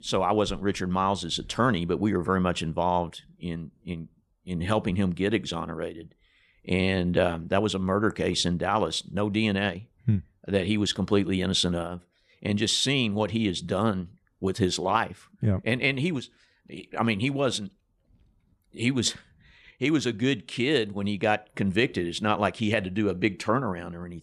so I wasn't Richard Miles's attorney, but we were very much involved in in in helping him get exonerated, and um, that was a murder case in Dallas, no DNA that he was completely innocent of and just seeing what he has done with his life. Yeah. And, and he was, I mean, he wasn't, he was, he was a good kid when he got convicted. It's not like he had to do a big turnaround or